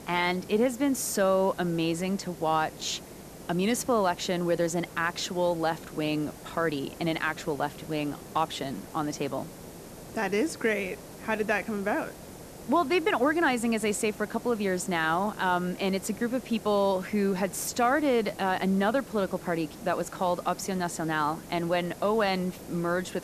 And it has been so amazing to watch a municipal election where there's an actual left wing party and an actual left wing option on the table. That is great. How did that come about? Well, they've been organizing, as I say, for a couple of years now. Um, and it's a group of people who had started uh, another political party that was called Option Nationale. And when ON merged